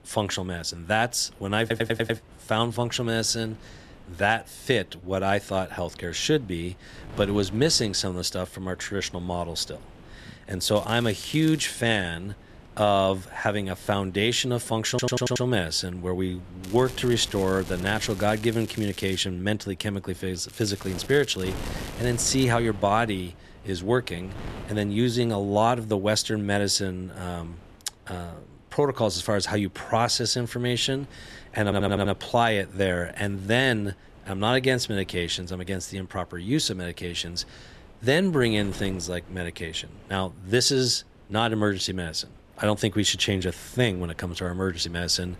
functional medicine. That's when I found functional medicine that fit what I thought healthcare should be, but it was missing some of the stuff from our traditional model still. Mm-hmm. And so I'm a huge fan of having a foundation of functional medicine where we work to restore the natural God given communication mentally, chemically, phys- physically, and spiritually, and then see how your body is working. And then using a lot of the Western medicine um, uh, protocols as far as how you process information and apply it there. And then I'm not against medications, I'm against the improper use of medications. Then bring in things like medication. Now, this is not emergency medicine. I don't think we should change a thing when it comes to our emergency medicine.